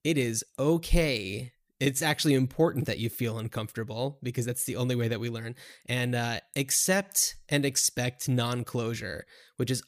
it is okay it's actually important that you feel uncomfortable because that's the only way that we learn. And uh, accept and expect non-closure, which is